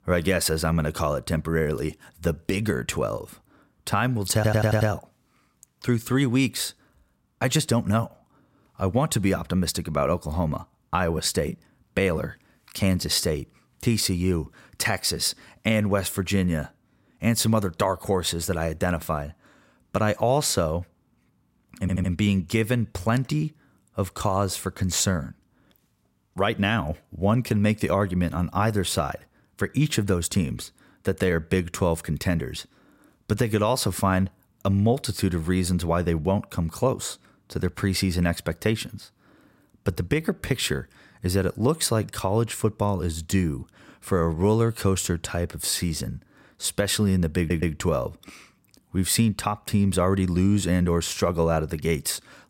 Or, I guess, as I'm going to call it temporarily, the bigger 12? Time will tell. Through three weeks, I just don't know. I want to be optimistic about Oklahoma, Iowa State, Baylor, Kansas State, TCU, Texas, and West Virginia, and some other dark horses that I identified. But I also am being given plenty of cause for concern. Right now, one can make the argument on either side for each of those teams that they are Big 12 contenders, but they could also find a multitude of reasons why they won't come close to their preseason expectations. But the bigger picture is that it looks like college football is due for a roller coaster type of season, especially in the Big 12. We've seen top teams already lose and or struggle out of the gates